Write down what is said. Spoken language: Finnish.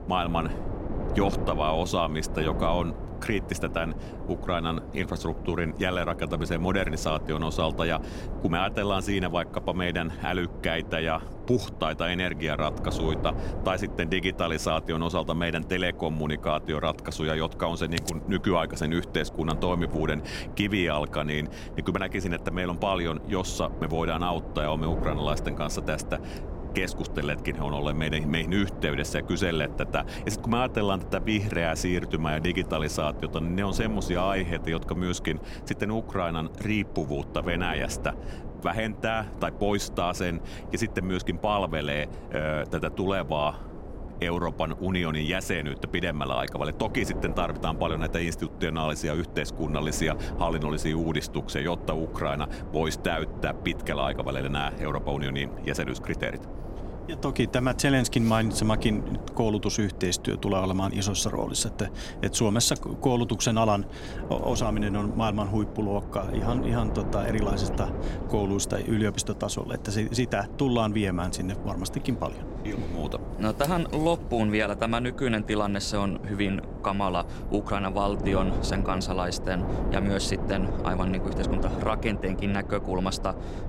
maailman johtavaa osaamista, joka on kriittistä tämän Ukrainan infrastruktuurin jälleenrakentamisen modernisaation osalta. Ja kun me ajatellaan siinä vaikkapa meidän älykkäitä ja puhtaita energiaratkaisuja tai sitten digitalisaation osalta meidän telekommunikaatioratkaisuja, jotka on se niin kuin nykyaikaisen yhteiskunnan toimivuuden kivialka, niin, niin kyllä mä näkisin, että meillä on paljon, jossa me voidaan auttaa ja olemme ukrainalaisten kanssa tästä keskustelleetkin, he on olleet meidän, meihin yhteydessä ja kyselleet tätä. Ja sitten kun me ajatellaan tätä vihreää siirtymää ja digitalisaatiota, niin ne on semmoisia aiheita, jotka myöskin sitten Ukrainan riippuvuutta Venäjästä vähentää tai poistaa sen ja sitten myöskin palvelee ö, tätä tulevaa Euroopan unionin jäsenyyttä pidemmällä aikavälillä. Toki sitten tarvitaan paljon näitä institutionaalisia, yhteiskunnallisia, hallinnollisia uudistuksia, jotta Ukraina voisi täyttää pitkällä aikavälillä nämä Euroopan unionin jäsenyyskriteerit. Ja toki tämä Zelenskin mainitsemakin koulutusyhteistyö tulee olemaan isossa roolissa, että, että Suomessa koulutuksen alan osaaminen on maailman huippuluokka ihan, ihan tota erilaisista kouluista ja yliopistotasolla. Että se, sitä tullaan viemään sinne varmastikin paljon. Ilman muuta. No tähän loppuun vielä. Tämä nykyinen tilanne se on hyvin kamala Ukraina valtion, sen kansalaisten ja myös sitten aivan niin kuin yhteiskuntarakenteenkin näkökulmasta.